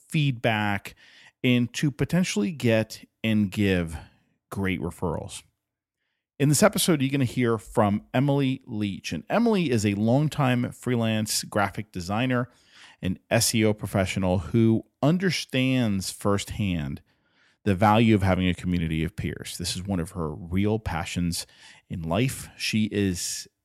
feedback, and to potentially get and give great referrals. In this episode, you are going to hear from Emily Leach, and Emily is a longtime freelance graphic designer and SEO professional who understands firsthand. The value of having a community of peers. This is one of her real passions in life. She is